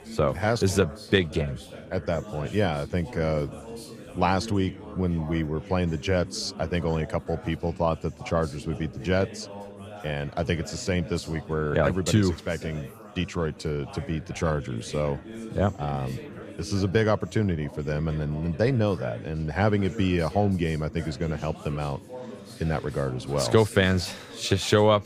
So, has this to, is a big game at that point. Yeah. I think uh, last week when we were playing the Jets, I think only a couple of people thought that the Chargers would beat the Jets. And I think it's the same this week where yeah, like everybody's two. expecting Detroit to to beat the Chargers. So, yeah. Um, this is a big opportunity for them. And then they know that. And having it be a home game, I think, is going to help them out in that regard as well. Let's go fans, Just show up,